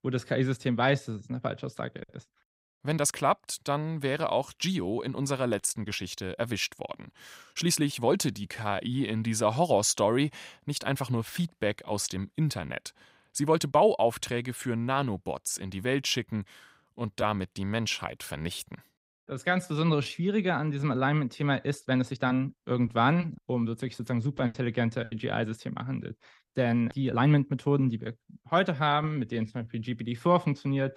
wo das KI-System weiß, dass es eine Falschaussage ist. Wenn das klappt, dann wäre auch Gio in unserer letzten Geschichte erwischt worden. Schließlich wollte die KI in dieser Horrorstory nicht einfach nur Feedback aus dem Internet. Sie wollte Bauaufträge für Nanobots in die Welt schicken und damit die Menschheit vernichten. Das ganz besondere Schwierige an diesem Alignment-Thema ist, wenn es sich dann irgendwann um sozusagen superintelligente AGI-Systeme handelt. Denn die Alignment-Methoden, die wir heute haben, mit denen zum Beispiel GPT-4 funktioniert,